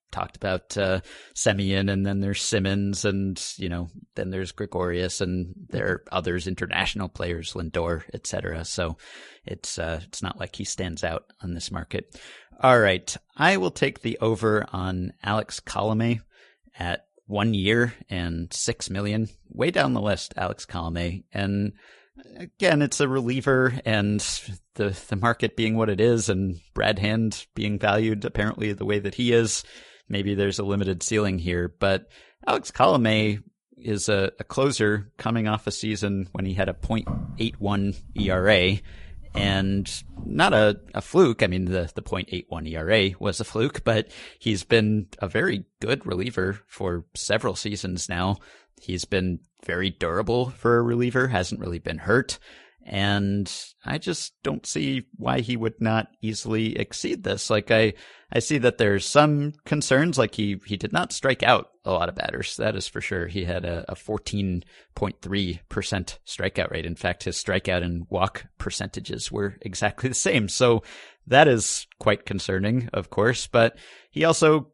talked about uh, Semian and then there's Simmons and you know then there's Gregorius and there are others international players Lindor etc so it's uh, it's not like he stands out on this market all right i will take the over on alex colome at one year and six million way down the list alex colome and again it's a reliever and the, the market being what it is and brad hand being valued apparently the way that he is maybe there's a limited ceiling here but alex Colomay is a, a closer coming off a season when he had a 0.81 era and not a, a fluke. I mean the the point eight one ERA was a fluke, but he's been a very good reliever for several seasons now. He's been very durable for a reliever, hasn't really been hurt. And I just don't see why he would not easily exceed this. Like I, I see that there's some concerns. Like he he did not strike out a lot of batters, that is for sure. He had a, a 14.3% strikeout rate. In fact, his strikeout and walk percentages were exactly the same. So that is quite concerning, of course, but he also